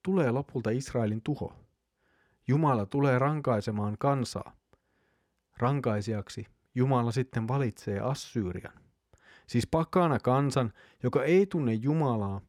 tulee lopulta Israelin tuho. Jumala tulee rankaisemaan kansaa. Rankaisiaksi Jumala sitten valitsee Assyrian. Siis pakana kansan, joka ei tunne Jumalaa,